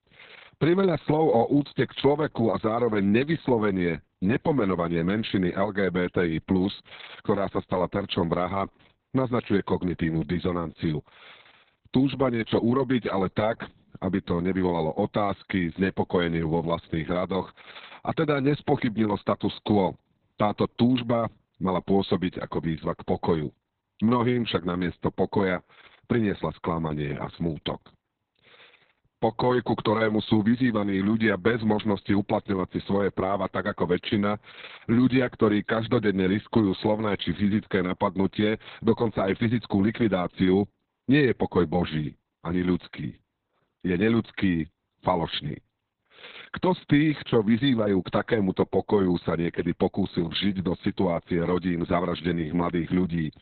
Priveľa slov o úcte k človeku a zároveň nevyslovenie, nepomenovanie menšiny LGBTI+, ktorá sa stala terčom vraha, naznačuje kognitívnu dizonanciu. Túžba niečo urobiť, ale tak, aby to nevyvolalo otázky, znepokojenie vo vlastných radoch a teda nespochybnilo status quo. Táto túžba mala pôsobiť ako výzva k pokoju. Mnohým však na miesto pokoja priniesla sklamanie a smútok. Pokoj, ku ktorému sú vyzývaní ľudia bez možnosti uplatňovať si svoje práva tak ako väčšina, ľudia, ktorí každodenne riskujú slovné či fyzické napadnutie, dokonca aj fyzickú likvidáciu, nie je pokoj Boží, ani ľudský, je neľudský, falošný. Kto z tých, čo vyzývajú k takémuto pokoju, sa niekedy pokúsil vžiť do situácie rodín zavraždených mladých ľudí,